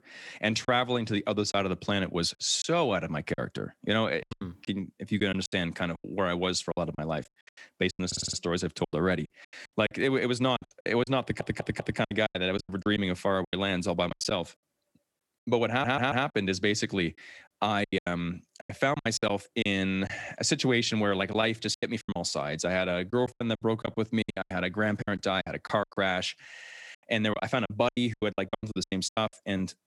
and traveling to the other side of the planet was so out of my character. You know, if mm. you can if you can understand kind of where I was for a lot of my life, based on the stories I've told already, like it, it was not it was not the kind of guy that I was ever dreaming of faraway lands all by myself. But what happened is basically. I um, I found myself in a situation where like life just hit me from all sides. I had a girlfriend that broke up with me. I had a grandparent die. I had a car crash, and there were, I found a buddy who had like gone through the same stuff. And